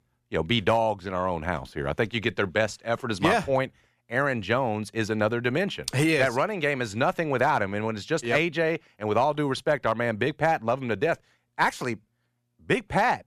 you know be dogs in our own house here. I think you get their best effort, is my yeah. point. Aaron Jones is another dimension. He is. that running game is nothing without him. And when it's just yep. AJ, and with all due respect, our man Big Pat love him to death. Actually, Big Pat